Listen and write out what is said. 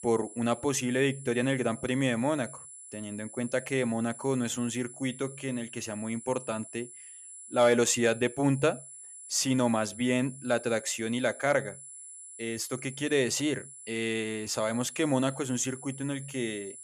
por una posible victoria en el Gran Premio de Mónaco. Teniendo en cuenta que Mónaco no es un circuito que en el que sea muy importante la velocidad de punta, sino más bien la tracción y la carga. ¿Esto qué quiere decir? Eh, sabemos que Mónaco es un circuito en el que